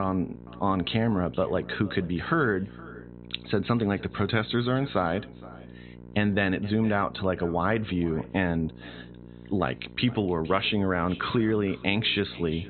on on camera, but like who could be heard, said something like the protesters are inside, and then it zoomed out to like a wide view, and like people were rushing around, clearly anxiously,